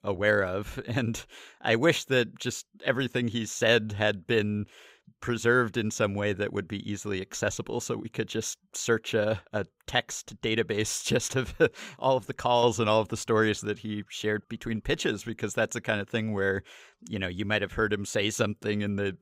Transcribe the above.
aware of. And I wish that just everything he said had been. Preserved in some way that would be easily accessible, so we could just search a a text database just of all of the calls and all of the stories that he shared between pitches because that's the kind of thing where you know you might have heard him say something in the